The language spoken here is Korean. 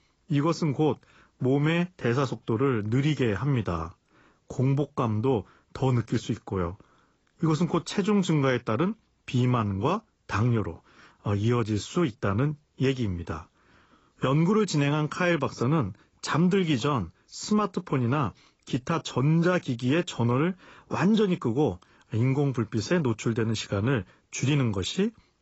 이것은 곧 몸의 대사 속도를 느리게 합니다. 공복감도 더 느낄 수 있고요. 이것은 곧 체중 증가에 따른 비만과 당뇨로 이어질 수 있다는 얘기입니다. 연구를 진행한 카일 박사는 잠들기 전 스마트폰이나 기타 전자 기기의 전원을 완전히 끄고 인공 불빛에 노출되는 시간을 줄이는 것이